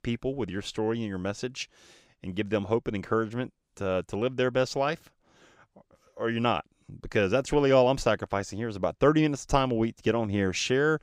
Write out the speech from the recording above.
people with your story and your message and give them hope and encouragement to, to live their best life? Or you're not, because that's really all I'm sacrificing here is about 30 minutes of time a week to get on here, share